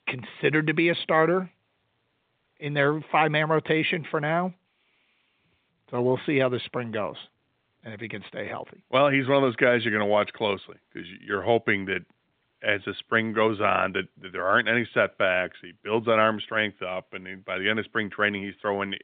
considered to be a starter in their five-man rotation for now. So we'll see how the spring goes and if he can stay healthy. Well, he's one of those guys you're going to watch closely because you're hoping that as the spring goes on that, that there aren't any setbacks. He builds that arm strength up, and he, by the end of spring training, he's throwing